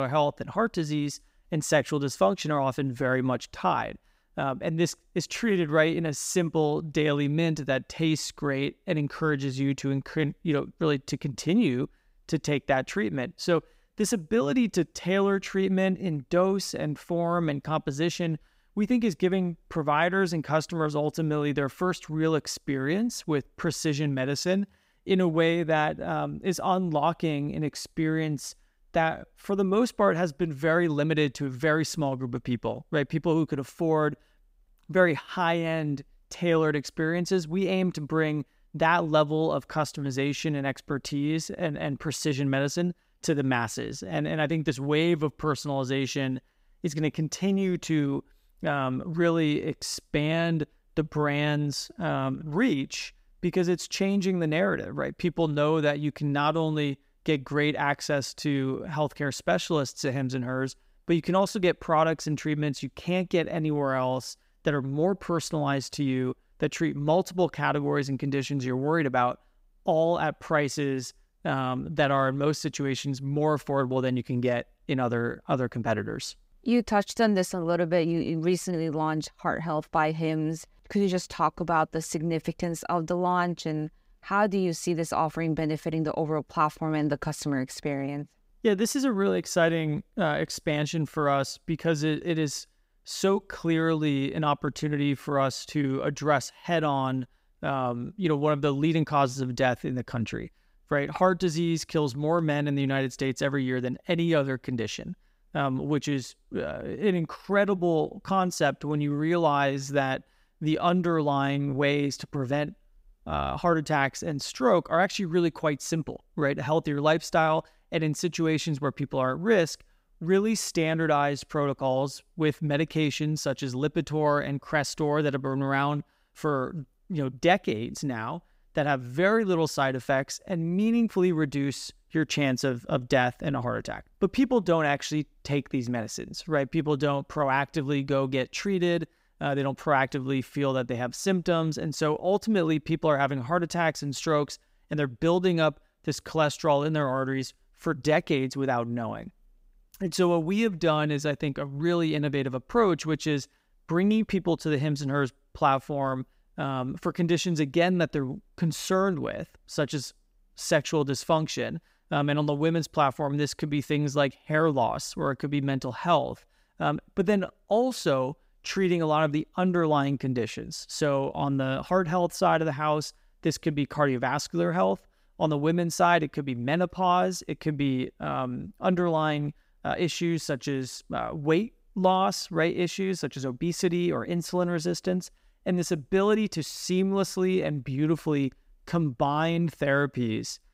health and heart disease and sexual dysfunction, are often very much tied. Um, and this is treated right in a simple daily mint that tastes great and encourages you to, inc- you know really to continue to take that treatment. So this ability to tailor treatment in dose and form and composition, we think is giving providers and customers ultimately their first real experience with precision medicine in a way that um, is unlocking an experience, that for the most part has been very limited to a very small group of people, right? People who could afford very high end, tailored experiences. We aim to bring that level of customization and expertise and, and precision medicine to the masses. And, and I think this wave of personalization is going to continue to um, really expand the brand's um, reach because it's changing the narrative, right? People know that you can not only Get great access to healthcare specialists at Hims and Hers, but you can also get products and treatments you can't get anywhere else that are more personalized to you. That treat multiple categories and conditions you're worried about, all at prices um, that are, in most situations, more affordable than you can get in other other competitors. You touched on this a little bit. You, you recently launched Heart Health by Hims. Could you just talk about the significance of the launch and? How do you see this offering benefiting the overall platform and the customer experience? Yeah, this is a really exciting uh, expansion for us because it, it is so clearly an opportunity for us to address head-on, um, you know, one of the leading causes of death in the country. Right, heart disease kills more men in the United States every year than any other condition, um, which is uh, an incredible concept when you realize that the underlying ways to prevent. Uh, heart attacks and stroke are actually really quite simple, right? A healthier lifestyle, and in situations where people are at risk, really standardized protocols with medications such as Lipitor and Crestor that have been around for you know decades now that have very little side effects and meaningfully reduce your chance of of death and a heart attack. But people don't actually take these medicines, right? People don't proactively go get treated. Uh, they don't proactively feel that they have symptoms and so ultimately people are having heart attacks and strokes and they're building up this cholesterol in their arteries for decades without knowing and so what we have done is i think a really innovative approach which is bringing people to the hims and hers platform um, for conditions again that they're concerned with such as sexual dysfunction um, and on the women's platform this could be things like hair loss or it could be mental health um, but then also Treating a lot of the underlying conditions. So, on the heart health side of the house, this could be cardiovascular health. On the women's side, it could be menopause. It could be um, underlying uh, issues such as uh, weight loss, right? Issues such as obesity or insulin resistance. And this ability to seamlessly and beautifully combine therapies